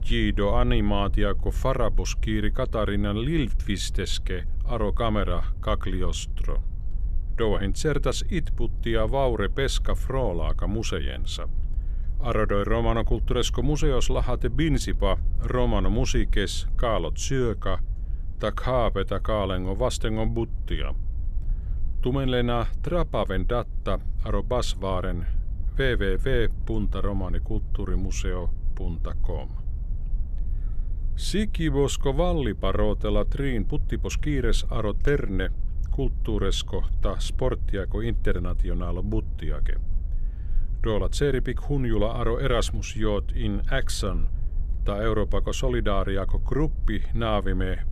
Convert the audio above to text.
Gido animaatia ko farabos liltvisteske aro kamera kakliostro. Dohin certas itputtia vaure peska frolaaka museensa. Arodoi romano kulttuuresko museos lahate binsipa romano musiikes kaalot syöka ta kaapeta kaalengo vastengon buttia. Tumenlena trapaven datta aro basvaaren www.romanikulttuurimuseo.com. Siki vallipa rootella triin puttipos kiires aro terne kulttuureskohta sporttiako internationaalo buttiake. Doola tseripik hunjula aro erasmus jot in action ta euroopako solidaariako gruppi naavime